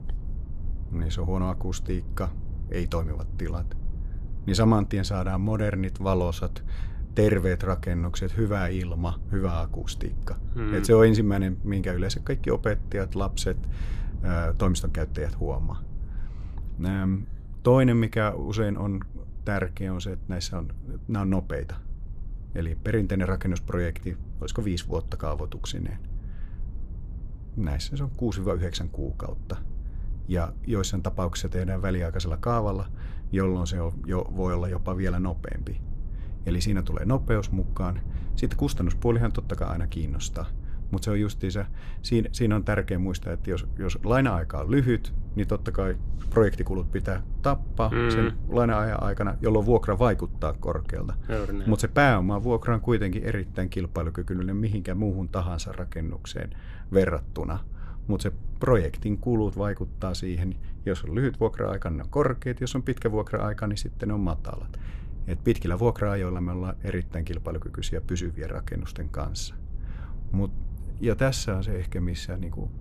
niissä on huono akustiikka, ei toimivat tilat. Niin samantien saadaan modernit, valosat, terveet rakennukset, hyvä ilma, hyvä akustiikka. Mm. Se on ensimmäinen, minkä yleensä kaikki opettajat, lapset, toimiston käyttäjät huomaa. Toinen, mikä usein on tärkeä on se, että näissä on, nämä on nopeita. Eli perinteinen rakennusprojekti, olisiko viisi vuotta kaavoituksineen. Näissä se on 6-9 kuukautta. Ja joissain tapauksissa tehdään väliaikaisella kaavalla, jolloin se on, jo, voi olla jopa vielä nopeampi. Eli siinä tulee nopeus mukaan. Sitten kustannuspuolihan totta kai aina kiinnostaa, mutta se on just se, siinä on tärkeä muistaa, että jos, jos laina-aika on lyhyt, niin totta kai Projektikulut pitää tappaa mm. sen laina-ajan aikana, jolloin vuokra vaikuttaa korkealta. Mutta se vuokra on kuitenkin erittäin kilpailukykyinen mihinkään muuhun tahansa rakennukseen verrattuna. Mutta se projektin kulut vaikuttaa siihen, jos on lyhyt vuokra-aika, ne on korkeat. Jos on pitkä vuokra-aika, niin sitten ne on matalat. Et pitkillä vuokra-ajoilla me ollaan erittäin kilpailukykyisiä pysyviä rakennusten kanssa. Mut, ja tässä on se ehkä, missä niinku